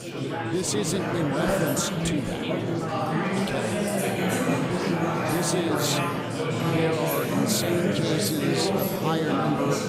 This isn't in reference to that. Okay. This is, there are insane cases of higher number